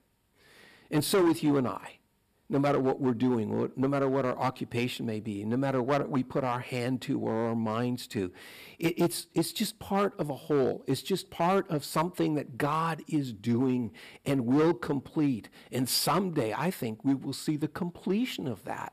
and so, with you and I, no matter what we're doing, no matter what our occupation may be, no matter what we put our hand to or our minds to, it's, it's just part of a whole. It's just part of something that God is doing and will complete. And someday, I think we will see the completion of that